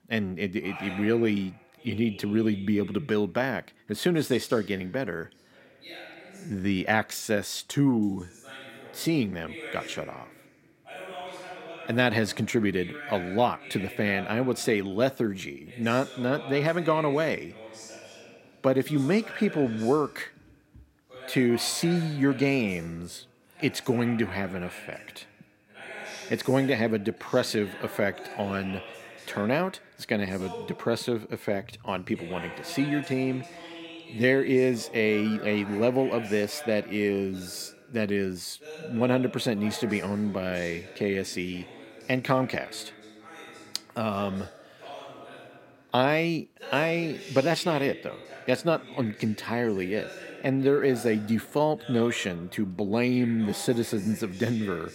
and it, it, it really you need to really be able to build back as soon as they start getting better the access to seeing them got shut off and that has contributed a lot to the fan, I would say, lethargy. Not, not, they haven't gone away. But if you make people work to see your games, it's going to have an effect. It's going to have a depressive effect on turnout, it's going to have a depressive effect on people wanting to see your team. There is a, a level of this that is, that is 100% needs to be owned by KSE. And Comcast. Um, I I but that's not it though. That's not entirely it. And there is a default notion to blame the citizens of Denver